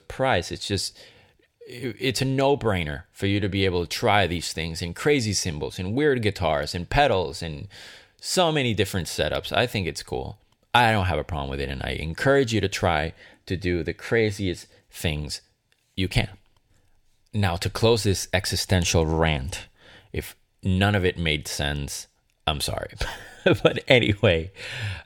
price it's just it's a no-brainer for you to be able to try these things and crazy symbols and weird guitars and pedals and so many different setups i think it's cool i don't have a problem with it and i encourage you to try to do the craziest things you can now to close this existential rant if none of it made sense i'm sorry but anyway